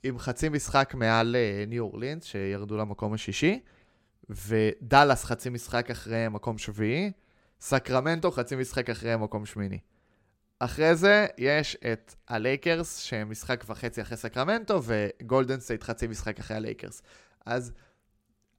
עם חצי משחק מעל ניו ל- אורלינד, שירדו למקום השישי, ודאלאס חצי משחק אחרי מקום שביעי, סקרמנטו חצי משחק אחרי מקום שמיני. אחרי זה יש את הלייקרס, שמשחק וחצי אחרי סקרמנטו, וגולדנסטייט חצי משחק אחרי הלייקרס. אז